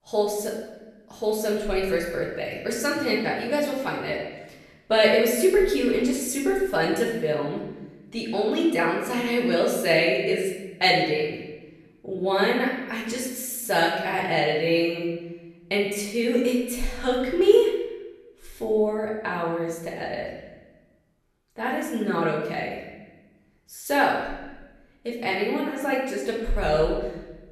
wholesome, wholesome 21st birthday or something like that. You guys will find it. But it was super cute and just super fun to film. The only downside I will say is editing. One, I just suck at editing. And two, it took me four hours to edit. That is not okay. So, if anyone is like just a pro,